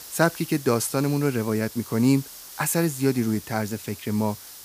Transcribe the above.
سبکی که داستانمون رو روایت میکنیم اثر زیادی روی طرز فکر ما